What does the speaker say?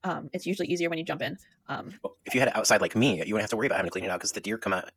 um it's usually easier when you jump in. Um well- if you had it outside like me you wouldn't have to worry about having to clean it out because the deer come out